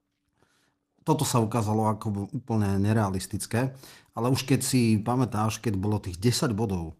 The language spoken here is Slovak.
Toto sa ukázalo ako úplne nerealistické, ale už keď si pamätáš, keď bolo tých 10 bodov,